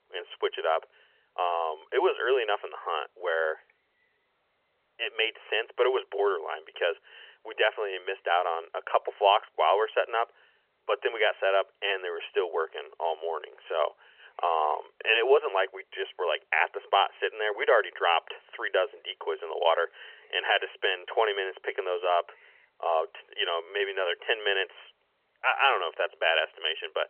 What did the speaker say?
and switch it up. Um, it was early enough in the hunt where it made sense, but it was borderline because we definitely missed out on a couple of flocks while we we're setting up, but then we got set up and they were still working all morning, so. Um and it wasn't like we just were like at the spot sitting there. We'd already dropped three dozen decoys in the water and had to spend twenty minutes picking those up. Uh t- you know, maybe another ten minutes. I-, I don't know if that's a bad estimation, but